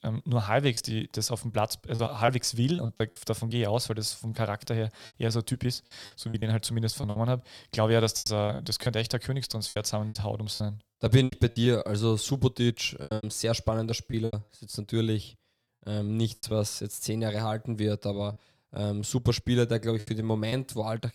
nur halbwegs die, das auf dem Platz, also halbwegs will, und da, davon gehe ich aus, weil das vom Charakter her eher so typisch, so wie ich den halt zumindest vernommen habe, glaube ich ja, dass das, äh, das könnte echt der Königstransfer zusammen mit Haudum sein. Da bin ich bei dir, also Subotic, ähm, sehr spannender Spieler. ist jetzt natürlich ähm, nichts, was jetzt zehn Jahre halten wird, aber Super Spieler, der glaube ich für den Moment, wo Alltag